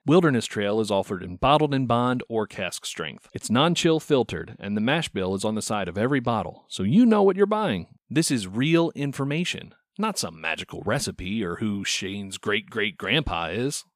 Wilderness Trail is offered in bottled in bond or cask strength. It's non chill filtered, and the mash bill is on the side of every bottle, so you know what you're buying. This is real information. Not some magical recipe or who Shane's great great grandpa is.